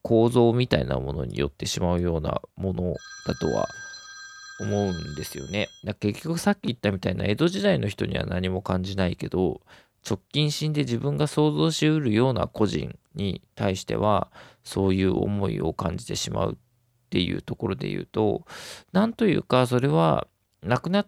構造みたいなものによってしまうようなものだとは思うんですよねだから結局さっき言ったみたいな江戸時代の人には何も感じないけど直近死んで自分が想像しうるような個人に対してはそういう思いを感じてしまうっていうところで言うと何というかそれは亡くな